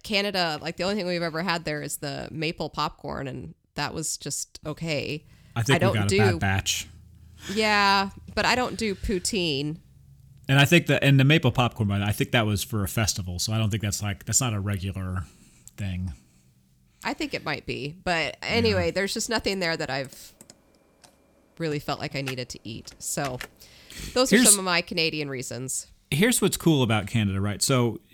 Canada like the only thing we've ever had there is the maple popcorn and that was just okay I, think I don't we got do a bad batch yeah but I don't do poutine and I think the and the maple popcorn I think that was for a festival so I don't think that's like that's not a regular thing I think it might be but anyway yeah. there's just nothing there that I've really felt like I needed to eat so those Here's, are some of my Canadian reasons Here's what's cool about Canada, right? So,